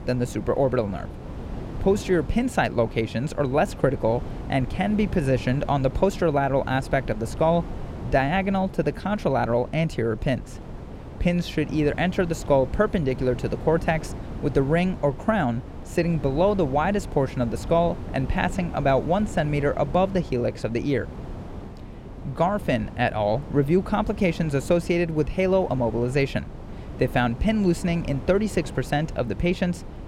than the supraorbital nerve. Posterior pin site locations are less critical and can be positioned on the posterolateral aspect of the skull. Diagonal to the contralateral anterior pins. Pins should either enter the skull perpendicular to the cortex, with the ring or crown sitting below the widest portion of the skull and passing about one centimeter above the helix of the ear. Garfin et al. review complications associated with halo immobilization. They found pin loosening in 36% of the patients,